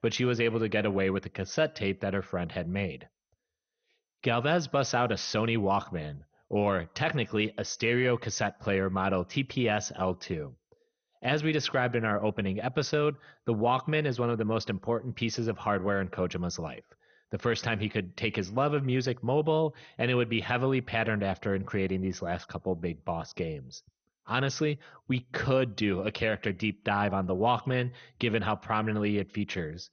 but she was able to get away with the cassette tape that her friend had made. Galvez busts out a Sony Walkman, or technically a stereo cassette player model TPS L two. As we described in our opening episode, the Walkman is one of the most important pieces of hardware in Kojima's life. The first time he could take his love of music mobile, and it would be heavily patterned after in creating these last couple big boss games. Honestly, we could do a character deep dive on the Walkman, given how prominently it features.